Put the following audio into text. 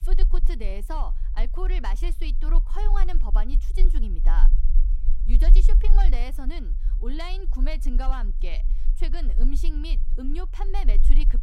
푸드코트 내에서 알코올을 마실 수 있도록 허용하는 법안이 추진 중입니다. 뉴저지 쇼핑몰 내에서는 온라인 구매 증가와 함께 최근 음식 및 음료 판매 매출이